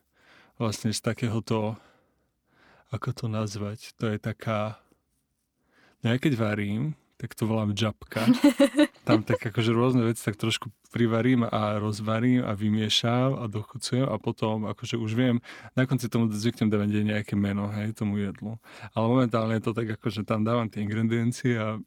vlastne z takéhoto, ako to nazvať, to je taká... No ja keď varím tak to volám džabka. Tam tak akože rôzne veci tak trošku privarím a rozvarím a vymiešam a dochucujem a potom akože už viem, na konci tomu zvyknem dávať nejaké meno, hej, tomu jedlu. Ale momentálne je to tak akože tam dávam tie ingrediencie a